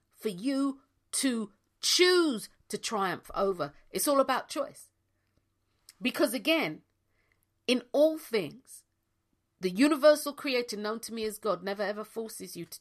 for you to choose to triumph over. It's all about choice. Because, again, in all things, the universal creator, known to me as God, never ever forces you to